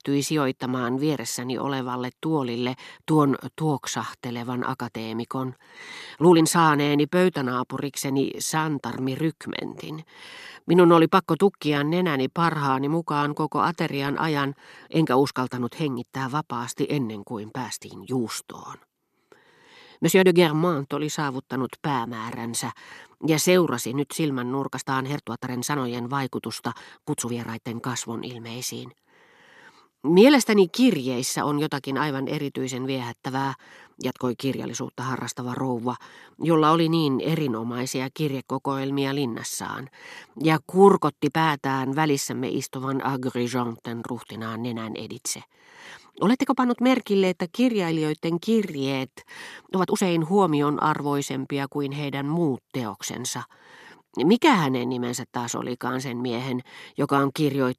sijoittamaan vieressäni olevalle tuolille tuon tuoksahtelevan akateemikon. Luulin saaneeni pöytänaapurikseni Santarmi Rykmentin. Minun oli pakko tukkia nenäni parhaani mukaan koko aterian ajan, enkä uskaltanut hengittää vapaasti ennen kuin päästiin juustoon. Monsieur de Germant oli saavuttanut päämääränsä ja seurasi nyt silmän nurkastaan herttuattaren sanojen vaikutusta kutsuvieraiden kasvon ilmeisiin. Mielestäni kirjeissä on jotakin aivan erityisen viehättävää, jatkoi kirjallisuutta harrastava rouva, jolla oli niin erinomaisia kirjekokoelmia linnassaan, ja kurkotti päätään välissämme istuvan agrijanten ruhtinaan nenän editse. Oletteko pannut merkille, että kirjailijoiden kirjeet ovat usein huomion kuin heidän muut teoksensa? Mikä hänen nimensä taas olikaan sen miehen, joka on